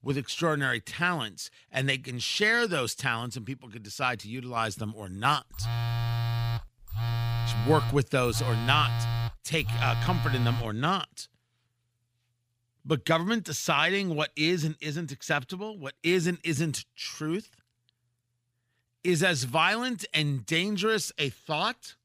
with extraordinary talents and they can share those talents and people can decide to utilize them or not, Just work with those or not, take uh, comfort in them or not. But government deciding what is and isn't acceptable, what is and isn't truth, is as violent and dangerous a thought